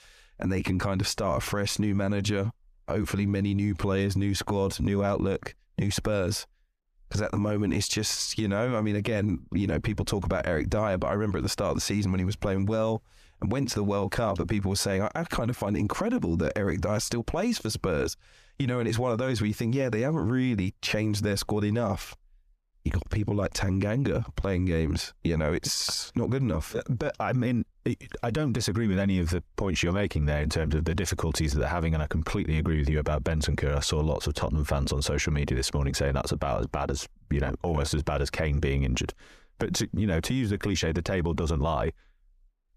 and they can kind of start a fresh new manager. Hopefully, many new players, new squad, new outlook, new Spurs. Because at the moment, it's just, you know, I mean, again, you know, people talk about Eric Dyer, but I remember at the start of the season when he was playing well and went to the World Cup, but people were saying, I, I kind of find it incredible that Eric Dyer still plays for Spurs. You know, and it's one of those where you think, yeah, they haven't really changed their squad enough. You've got people like Tanganga playing games. You know, it's not good enough. But I mean, I don't disagree with any of the points you're making there in terms of the difficulties that they're having. And I completely agree with you about Benson Kerr. I saw lots of Tottenham fans on social media this morning saying that's about as bad as, you know, almost as bad as Kane being injured. But, to, you know, to use the cliche, the table doesn't lie.